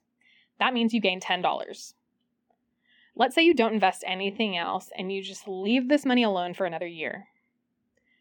That means you gain $10. Let's say you don't invest anything else and you just leave this money alone for another year.